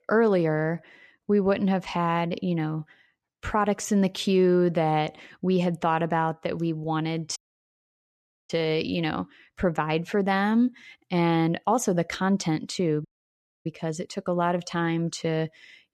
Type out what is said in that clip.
earlier, we wouldn't have had, you know, products in the queue that we had thought about that we wanted to, you know, provide for them, and also the content too, because it took a lot of time to.